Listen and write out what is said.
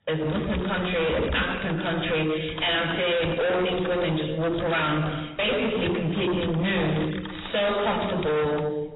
as a muslim country an african country and i'm seeing all these women just walk around basically completely nude so comfortable